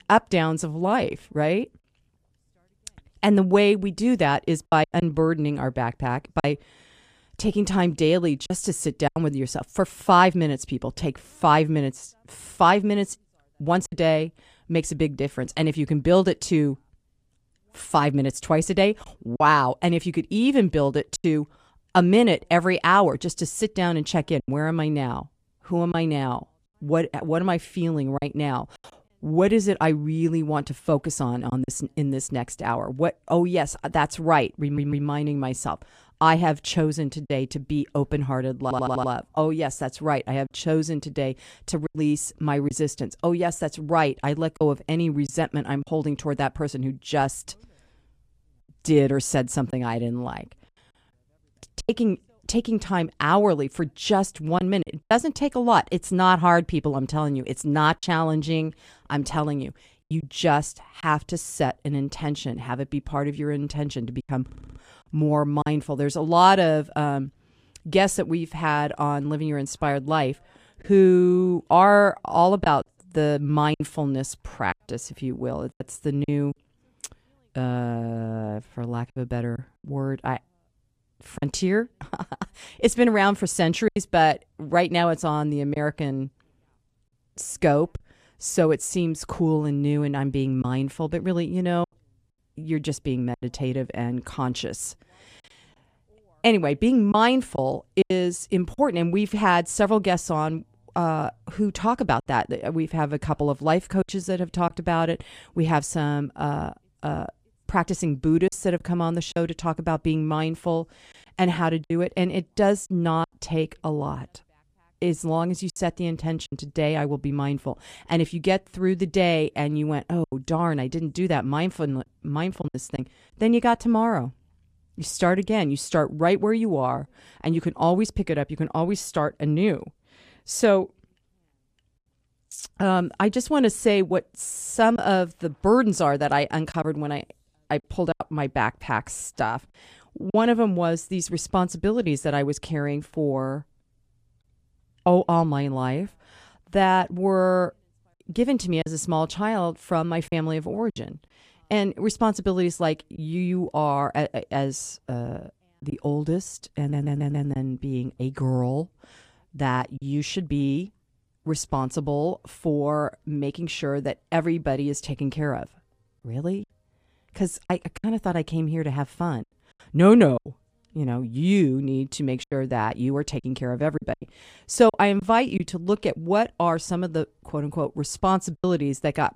up downs of life, right? And the way we do that is by unburdening our backpack, by taking time daily just to sit down with yourself for five minutes, people. Take five minutes. Five minutes once a day makes a big difference. And if you can build it to five minutes twice a day, wow. And if you could even build it to a minute every hour just to sit down and check in where am i now who am i now what what am i feeling right now what is it i really want to focus on on this in this next hour what oh yes that's right reminding myself i have chosen today to be open hearted love oh yes that's right i have chosen today to release my resistance oh yes that's right i let go of any resentment i'm holding toward that person who just did or said something i didn't like taking Taking time hourly for just one minute. It doesn't take a lot. It's not hard, people, I'm telling you. It's not challenging, I'm telling you. You just have to set an intention, have it be part of your intention to become more mindful. There's a lot of um, guests that we've had on Living Your Inspired Life who are all about the mindfulness practice, if you will. That's the new, uh, for lack of a better word, I. Frontier, it's been around for centuries, but right now it's on the American scope, so it seems cool and new. And I'm being mindful, but really, you know, you're just being meditative and conscious. Anyway, being mindful is important, and we've had several guests on uh, who talk about that. We've have a couple of life coaches that have talked about it. We have some. Uh, uh, Practicing Buddhists that have come on the show to talk about being mindful and how to do it, and it does not take a lot. As long as you set the intention today, I will be mindful. And if you get through the day and you went, oh darn, I didn't do that mindfulness mindfulness thing, then you got tomorrow. You start again. You start right where you are, and you can always pick it up. You can always start anew. So, um, I just want to say what some of the burdens are that I uncovered when I. I pulled out my backpack stuff. One of them was these responsibilities that I was carrying for oh all my life that were given to me as a small child from my family of origin. And responsibilities like you are as uh, the oldest and then being a girl that you should be responsible for making sure that everybody is taken care of. Really? Because I, I kind of thought I came here to have fun. No, no. You know, you need to make sure that you are taking care of everybody. So I invite you to look at what are some of the quote unquote responsibilities that got